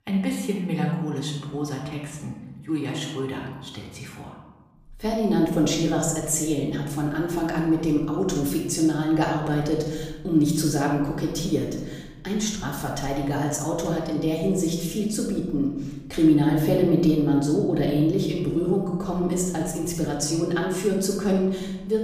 ein bisschen melancholischen Prosatexten. Julia Schröder stellt sie vor. Ferdinand von Schirachs Erzählen hat von Anfang an mit dem Autofiktionalen gearbeitet, um nicht zu sagen kokettiert. Ein Strafverteidiger als Autor hat in der Hinsicht viel zu bieten. Kriminalfälle, mit denen man so oder ähnlich in Berührung gekommen ist, als Inspiration anführen zu können,